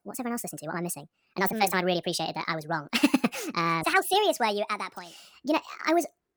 what's everyone else listening to? What am I missing? And that was the mm. first time I'd really appreciated that I was wrong. um, so, how serious were you at that point? You know, I was